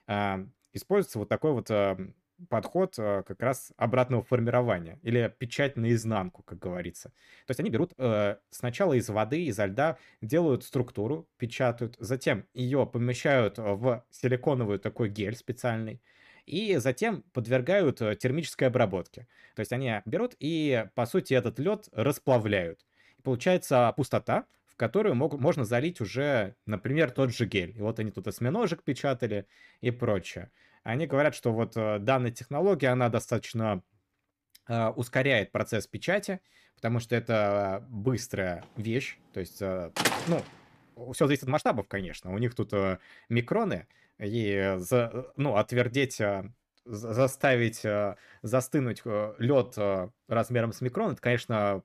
а, используется вот такой вот подход как раз обратного формирования или печать наизнанку, как говорится. То есть они берут сначала из воды, из льда, делают структуру, печатают, затем ее помещают в силиконовый такой гель специальный, и затем подвергают термической обработке. То есть они берут и, по сути, этот лед расплавляют. И получается пустота, которую можно залить уже, например, тот же гель. И вот они тут осьминожек печатали и прочее. Они говорят, что вот данная технология, она достаточно ускоряет процесс печати, потому что это быстрая вещь. То есть, ну, все зависит от масштабов, конечно. У них тут микроны, и, ну, отвердеть заставить застынуть лед размером с микрон, это, конечно,